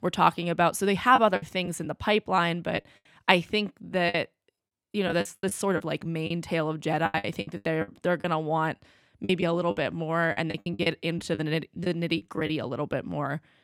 talking about, so they have other things in the pipeline. But I think that you know this this sort of like main tale of Jedi. I think that they're they're gonna want maybe a little bit more, and they can get into the nitty, the nitty gritty a little bit more.